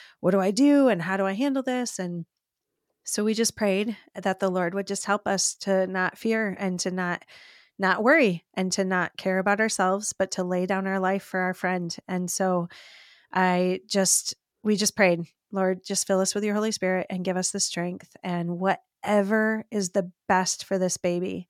what do I do and how do I handle this? And so we just prayed that the Lord would just help us to not fear and to not not worry and to not care about ourselves but to lay down our life for our friend. And so I just we just prayed Lord, just fill us with your Holy Spirit and give us the strength. And whatever is the best for this baby,